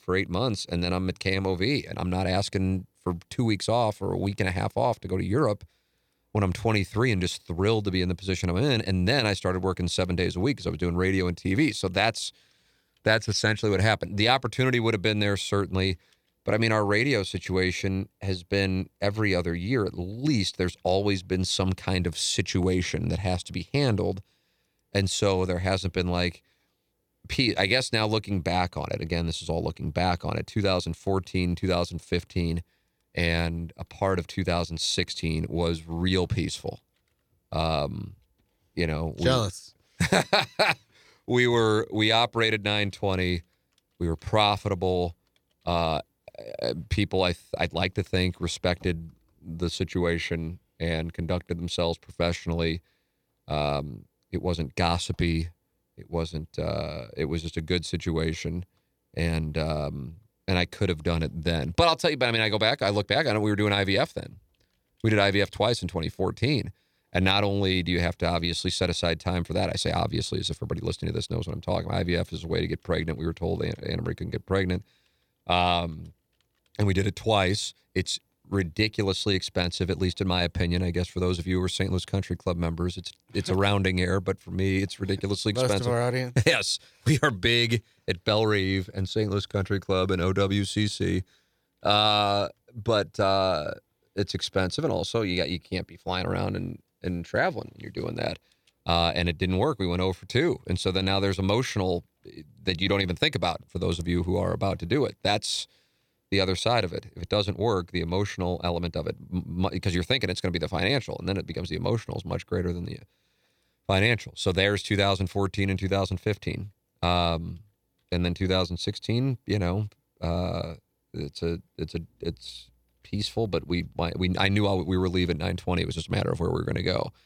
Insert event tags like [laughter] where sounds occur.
for eight months, and then I'm at KMOV, and I'm not asking for two weeks off or a week and a half off to go to Europe when I'm 23 and just thrilled to be in the position I'm in. And then I started working seven days a week because I was doing radio and TV. So that's that's essentially what happened. The opportunity would have been there certainly, but I mean our radio situation has been every other year at least. There's always been some kind of situation that has to be handled and so there hasn't been like i guess now looking back on it again this is all looking back on it 2014 2015 and a part of 2016 was real peaceful um you know Jealous. We, [laughs] we were we operated 920 we were profitable uh people i th- i'd like to think respected the situation and conducted themselves professionally um it wasn't gossipy. It wasn't. Uh, it was just a good situation, and um, and I could have done it then. But I'll tell you, but I mean, I go back. I look back. I know we were doing IVF then. We did IVF twice in 2014, and not only do you have to obviously set aside time for that. I say obviously, as if everybody listening to this knows what I'm talking. IVF is a way to get pregnant. We were told anna Marie couldn't get pregnant, um, and we did it twice. It's ridiculously expensive at least in my opinion I guess for those of you who are St Louis Country Club members it's it's a [laughs] rounding air but for me it's ridiculously expensive of our [laughs] yes we are big at Bell and St Louis Country Club and owCC uh but uh it's expensive and also you got you can't be flying around and, and traveling when you're doing that uh and it didn't work we went over two and so then now there's emotional that you don't even think about for those of you who are about to do it that's the other side of it, if it doesn't work, the emotional element of it, because m- you're thinking it's going to be the financial, and then it becomes the emotional is much greater than the financial. So there's 2014 and 2015, um, and then 2016. You know, uh, it's a it's a it's peaceful. But we we I knew all, we were leaving 9:20. It was just a matter of where we were going to go.